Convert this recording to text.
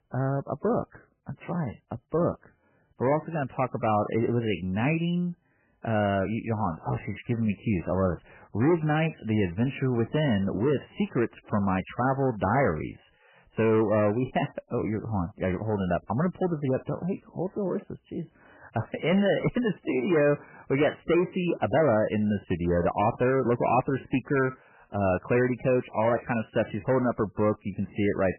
uh, a book. That's right, a book. We're also going to talk about it was igniting. Uh, you hold on. Oh, she's giving me cues. I love this. Reignite the adventure within with secrets from my travel diaries. So uh we have. Oh, you're hold on. Yeah, you're holding it up. I'm going to pull the video up. Don't. Hey, hold your horses. Jeez. Uh, in the in the studio, we got Stacy Abella in the studio, the author, local author, speaker, uh clarity coach, all that kind of stuff. She's holding up her book. You can see it